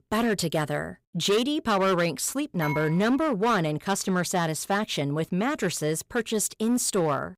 better together jd power ranks sleep number number one in customer satisfaction with mattresses purchased in-store